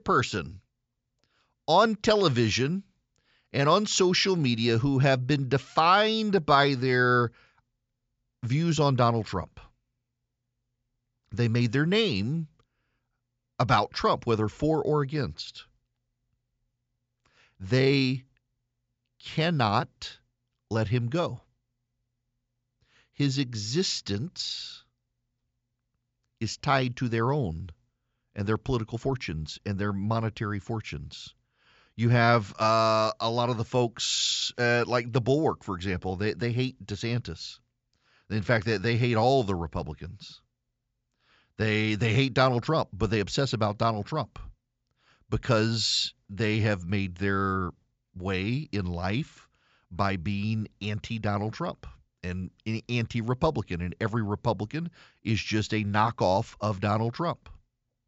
person on television and on social media who have been defined by their views on Donald Trump. They made their name. About Trump, whether for or against. They cannot let him go. His existence is tied to their own and their political fortunes and their monetary fortunes. You have uh, a lot of the folks uh, like the Bulwark, for example, they they hate DeSantis. In fact, that they, they hate all the Republicans. They, they hate Donald Trump, but they obsess about Donald Trump because they have made their way in life by being anti Donald Trump and anti Republican. And every Republican is just a knockoff of Donald Trump.